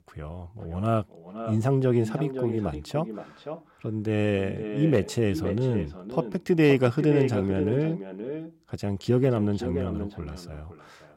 뭐 워낙 인상적인 삽입곡이 많죠. 그런데 이 매체에서는 퍼펙트 데이가 흐르는 장면을 가장 기억에 남는 장면으로 골랐어요.